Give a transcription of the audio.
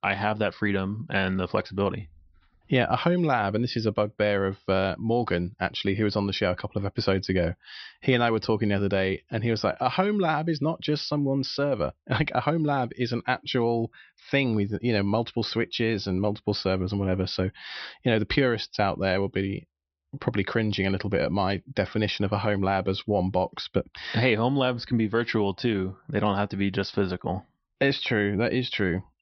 I have that freedom and the flexibility? Yeah, a home lab, and this is a bugbear of uh, Morgan, actually, who was on the show a couple of episodes ago. He and I were talking the other day, and he was like, "A home lab is not just someone's server. Like, a home lab is an actual thing with you know multiple switches and multiple servers and whatever." So, you know, the purists out there will be probably cringing a little bit at my definition of a home lab as one box but hey home labs can be virtual too they don't have to be just physical it's true that is true